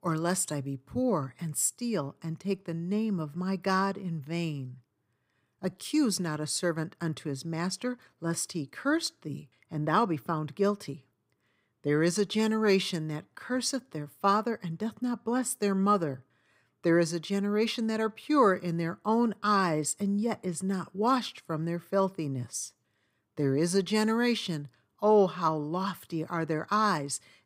Or lest I be poor and steal and take the name of my God in vain. Accuse not a servant unto his master, lest he curse thee and thou be found guilty. There is a generation that curseth their father and doth not bless their mother. There is a generation that are pure in their own eyes and yet is not washed from their filthiness there is a generation oh how lofty are their eyes